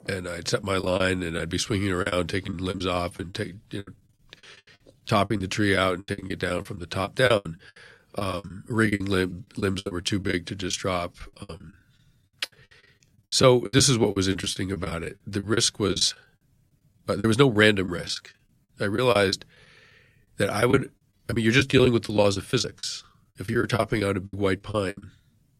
and I'd set my line, and I'd be swinging around, taking limbs off, and take, you know, topping the tree out and taking it down from the top down, um, rigging limb, limbs that were too big to just drop. Um, so this is what was interesting about it. The risk was, uh, there was no random risk. I realized that I would, I mean, you're just dealing with the laws of physics. If you're topping out a big white pine